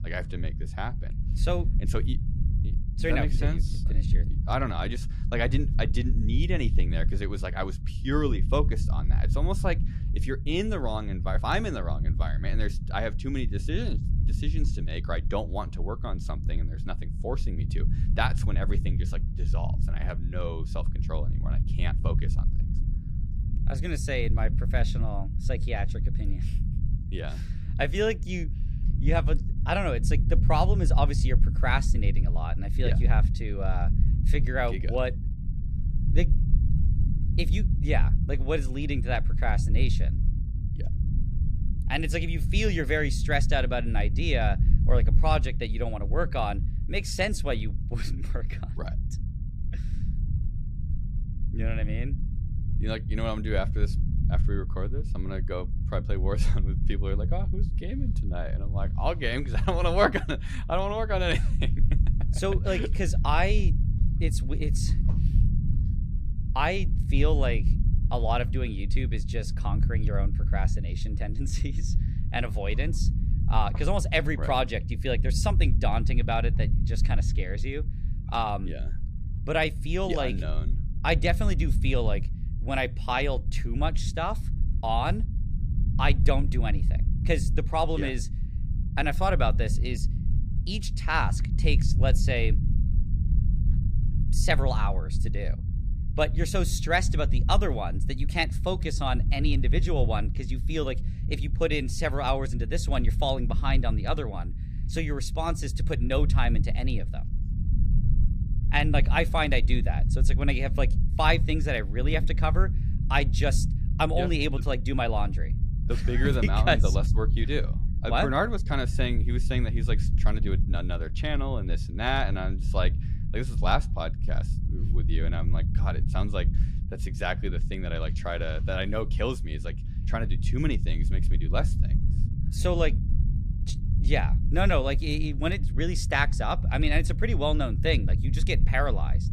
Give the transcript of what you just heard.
Like, I have to make this happen. So, and so. E- you know makes sense. To your... I don't know. I just like I didn't. I didn't need anything there because it was like I was purely focused on that. It's almost like if you're in the wrong environment. If I'm in the wrong environment and there's I have too many decisions decisions to make, or I don't want to work on something and there's nothing forcing me to, that's when everything just like dissolves and I have no self control anymore and I can't focus on things. I was going to say, in my professional psychiatric opinion. Yeah, I feel like you. You have a I don't know it's like the problem is obviously you're procrastinating a lot and I feel yeah. like you have to uh figure out Geek what up. the if you yeah like what is leading to that procrastination yeah and it's like if you feel you're very stressed out about an idea or like a project that you don't want to work on it makes sense why you wouldn't work on right it. You know what I mean You know, like you know what I'm going to do after this after we record this, I'm gonna go probably play Warzone with people who are like, "Oh, who's gaming tonight?" And I'm like, "I'll game because I don't want to work on it. I don't want to work on anything." so, like, because I, it's it's, I feel like a lot of doing YouTube is just conquering your own procrastination tendencies and avoidance. Uh Because almost every right. project, you feel like there's something daunting about it that just kind of scares you. Um, yeah. But I feel the like unknown. I definitely do feel like. When I pile too much stuff on, I don't do anything. Because the problem yeah. is and I've thought about this is each task takes, let's say, several hours to do. But you're so stressed about the other ones that you can't focus on any individual one, because you feel like if you put in several hours into this one, you're falling behind on the other one. So your response is to put no time into any of them and like i find i do that so it's like when i have like five things that i really mm-hmm. have to cover i just i'm yeah. only able to like do my laundry the bigger the mountain the less work you do what? bernard was kind of saying he was saying that he's like trying to do a, another channel and this and that and i'm just like like this is last podcast with you and i'm like god it sounds like that's exactly the thing that i like try to that i know kills me is like trying to do too many things makes me do less things so like yeah no no like it, it, when it really stacks up i mean and it's a pretty well-known thing like you just get